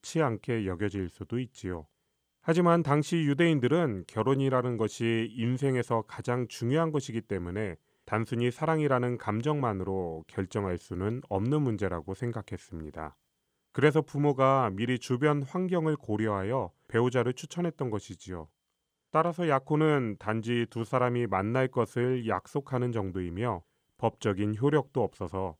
않게 여겨질 수도 있지요. 하지만 당시 유대인들은 결혼이라는 것이 인생에서 가장 중요한 것이기 때문에 단순히 사랑이라는 감정만으로 결정할 수는 없는 문제라고 생각했습니다. 그래서 부모가 미리 주변 환경을 고려하여 배우자를 추천했던 것이지요. 따라서 약혼은 단지 두 사람이 만날 것을 약속하는 정도이며 법적인 효력도 없어서